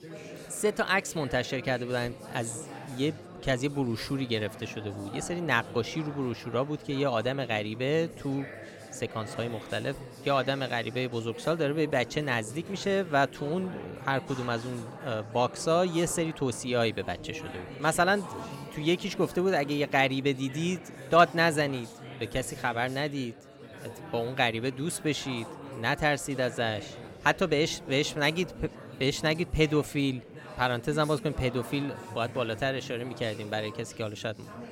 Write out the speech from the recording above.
سه تا عکس منتشر کرده بودن از یه که از یه بروشوری گرفته شده بود یه سری نقاشی رو بروشورا بود که یه آدم غریبه تو سکانس‌های مختلف یه آدم غریبه بزرگسال داره به بچه نزدیک میشه و تو اون هر کدوم از اون باکس ها یه سری هایی به بچه شده بود مثلا تو یکیش گفته بود اگه یه غریبه دیدید داد نزنید به کسی خبر ندید با اون غریبه دوست بشید نترسید ازش حتی بهش بهش نگید بهش نگید پدوفیل پرانتز هم باز کنیم پدوفیل باید بالاتر اشاره میکردیم برای کسی که حالا شاید